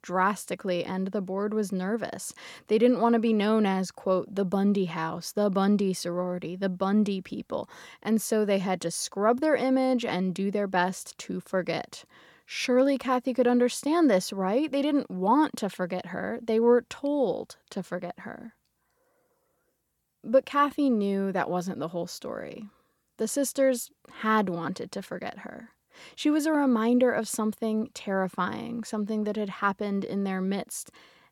drastically, and the board was nervous. They didn't want to be known as, quote, the Bundy house, the Bundy sorority, the Bundy people, and so they had to scrub their image and do their best to forget. Surely Kathy could understand this, right? They didn't want to forget her, they were told to forget her. But Kathy knew that wasn't the whole story. The sisters had wanted to forget her. She was a reminder of something terrifying, something that had happened in their midst,